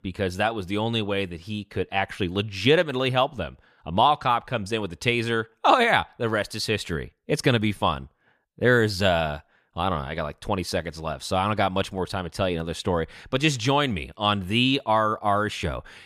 because that was the only way that he could actually legitimately help them. A mall cop comes in with a taser. Oh, yeah. The rest is history. It's going to be fun. There's, uh, well, I don't know. I got like 20 seconds left. So I don't got much more time to tell you another story. But just join me on The RR Show.